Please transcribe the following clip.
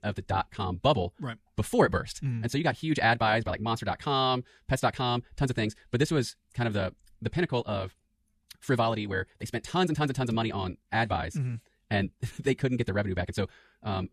of the dot-com bubble right. before it burst mm. and so you got huge ad buys by like monster.com pets.com tons of things but this was kind of the, the pinnacle of frivolity where they spent tons and tons and tons of money on ad buys mm-hmm. And they couldn't get their revenue back. And so um,